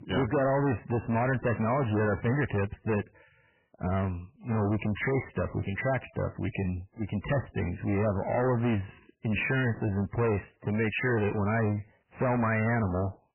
we've got all these this modern technology at our fingertips that, um, you know, we can trace stuff. We can track stuff. We can we can test things. We have all of these insurances in place to make sure that when I sell my animal